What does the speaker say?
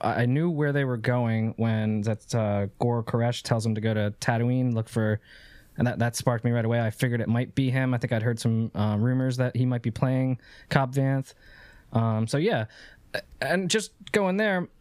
I knew where they were going when that uh, Gore Koresh tells him to go to Tatooine, look for. And that, that sparked me right away. I figured it might be him. I think I'd heard some uh, rumors that he might be playing Cobb Vanth. Um, so, yeah. And just going there